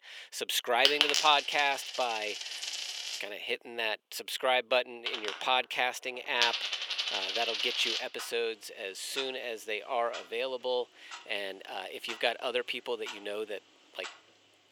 subscribing to the podcast by kind of hitting that subscribe button in your podcasting app. Uh, that'll get you episodes as soon as they are available. And uh, if you've got other people that you know that like